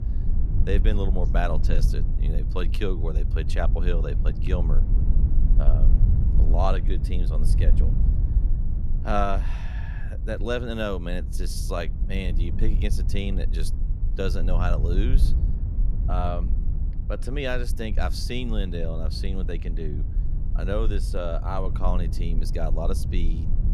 they've been a little more battle tested. You know, they played Kilgore, they played Chapel Hill, they played Gilmer. Um, a lot of good teams on the schedule. Uh. That eleven and zero, man. It's just like, man. Do you pick against a team that just doesn't know how to lose? Um, but to me, I just think I've seen Lindale and I've seen what they can do. I know this uh, Iowa Colony team has got a lot of speed.